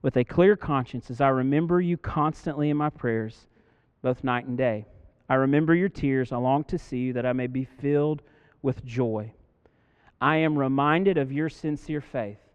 with a clear conscience as I remember you constantly in my prayers, both night and day. I remember your tears. I long to see you that I may be filled with joy. I am reminded of your sincere faith.